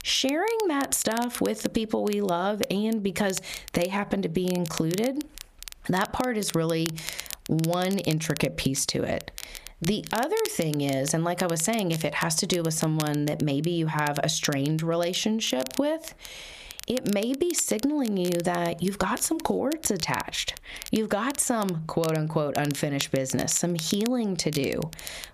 Sharing that stuff with the people we love and because they happen to be included, that part is really one intricate piece to it. The other thing is, and like I was saying, if it has to do with someone that maybe you have a strained relationship with, it may be signaling you that you've got some cords attached. You've got some quote unquote unfinished business, some healing to do,